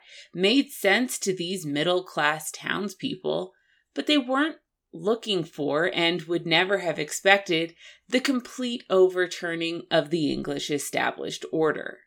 made sense to these middle class townspeople, but they weren't looking for and would never have expected the complete overturning of the English established order.